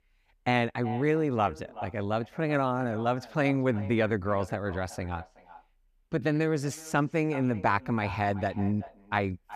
And I really loved it. Like I loved putting it on. I loved playing with the other girls that were dressing up. But then there was this something in the back of my head that n- I